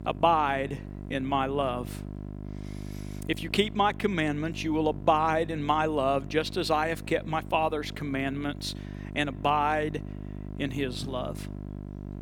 Abide in my love. If you keep my commandments, you will abide in my love, just as I have kept my father's commandments and abide in his love.